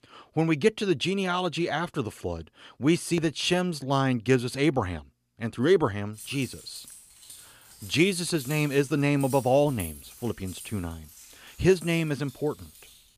When we get to the genealogy after the flood, we see that Shem's line gives us Abraham, and through Abraham, Jesus. Jesus' name is the name above all names. Philippians 2.9. His name is important.